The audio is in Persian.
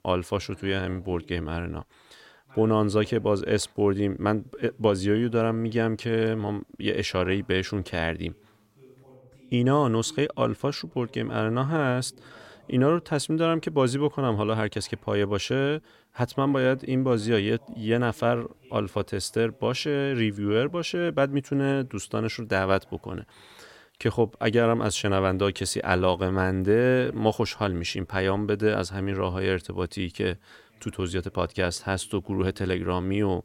آلفاش رو توی همین بورد گیم ارنا بونانزا که باز اس بردیم من بازیایی رو دارم میگم که ما یه اشاره‌ای بهشون کردیم اینا نسخه آلفاش رو بورد گیم ارنا هست اینا رو تصمیم دارم که بازی بکنم حالا هر که پایه باشه حتما باید این بازی ها. یه،, یه, نفر آلفا تستر باشه ریویور باشه بعد میتونه دوستانش رو دعوت بکنه که خب اگرم از شنونده ها کسی علاقه ما خوشحال میشیم پیام بده از همین راه های ارتباطی که تو توضیحات پادکست هست و گروه تلگرامی و